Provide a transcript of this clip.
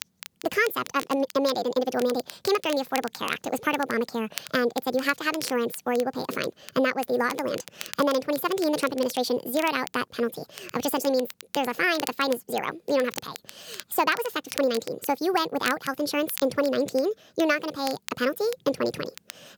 the concept of a mandate an individual mandate came up during the affordable care act it was part of obamacare and it said you have to have insurance or you will pay a fine and that was the law of the land and then in 2017 the trump administration zeroed out that penalty which essentially means there's a fine but the fine is zero you don't have to pay so that was effective 2019 so if you went without health insurance in 2019 you're not going to pay a penalty in 2020